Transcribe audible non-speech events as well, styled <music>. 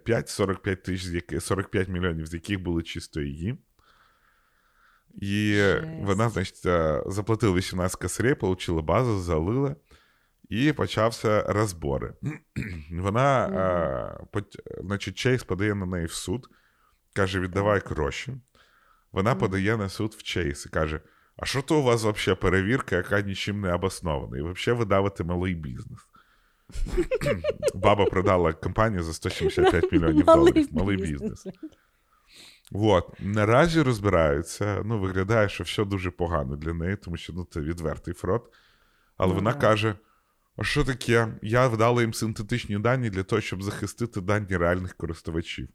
45 000, 45 мільйонів, з яких були чисто її. І Шесь. вона, значить, заплатила 18 косарів, отримала базу, залила, і почався розбори. <кій> вона, mm -hmm. а, пот... значить, Чейз подає на неї в суд, каже, віддавай гроші. Вона mm -hmm. подає на суд в Чейз і каже: А що то у вас взагалі перевірка, яка нічим не обоснована, і взагалі видавати малий бізнес? <кій> Баба продала компанію за 175 мільйонів <кій> малий доларів. Малий бізнес. <кій> От. Наразі розбираються. Ну, виглядає, що все дуже погано для неї, тому що ну, це відвертий фрод. Але А-а-а. Вона каже: а що таке? Я вдала їм синтетичні дані для того, щоб захистити дані реальних користувачів.